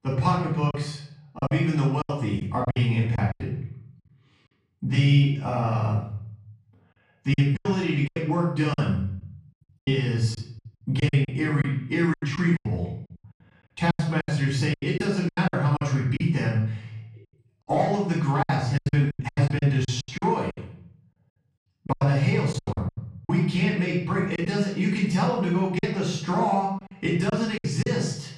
the pocketbooks of even the wealthy are being impacted the uh, the ability to get work done is getting ir- irretrievable taskmasters say it doesn't matter how much we beat them all of the grass has been has been destroyed by the hailstorm we can't make brick it doesn't you can tell them to go get the straw it doesn't exist